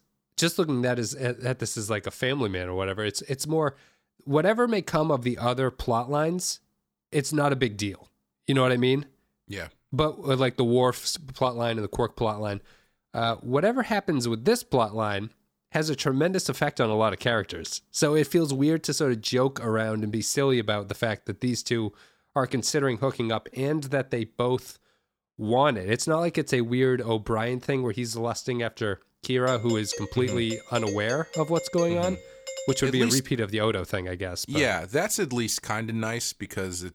just looking at that is that this is like a family man or whatever it's it's more whatever may come of the other plot lines it's not a big deal you know what i mean yeah but like the Wharf plot line and the quark plot line uh whatever happens with this plot line has a tremendous effect on a lot of characters. So it feels weird to sort of joke around and be silly about the fact that these two are considering hooking up and that they both want it. It's not like it's a weird O'Brien thing where he's lusting after Kira, who is completely mm-hmm. unaware of what's going mm-hmm. on, which would at be least, a repeat of the Odo thing, I guess. But. Yeah, that's at least kind of nice because